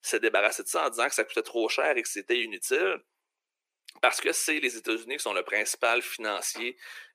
se débarrasser de ça en disant que ça coûtait trop cher et que c'était inutile. Parce que c'est les États-Unis qui sont le principal financier